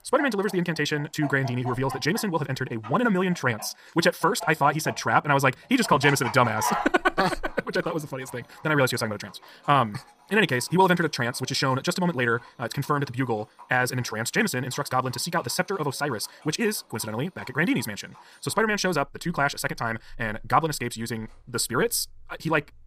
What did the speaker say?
Spider Man delivers the incantation to Grandini, who reveals that Jameson will have entered a one in a million trance, which at first I thought he said trap, and I was like, he just called Jameson a dumbass, uh. which I thought was the funniest thing. Then I realized he was talking about a trance. Um, in any case, he will have entered a trance, which is shown just a moment later. Uh, it's confirmed at the Bugle as an entranced jameson instructs goblin to seek out the scepter of osiris which is coincidentally back at grandini's mansion so spider-man shows up the two clash a second time and goblin escapes using the spirits he like